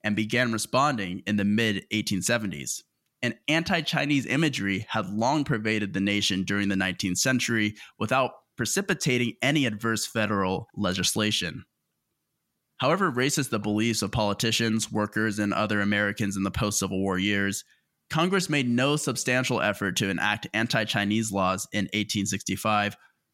and began responding in the mid 1870s and anti-chinese imagery had long pervaded the nation during the 19th century without precipitating any adverse federal legislation however racist the beliefs of politicians workers and other americans in the post-civil war years congress made no substantial effort to enact anti-chinese laws in 1865 or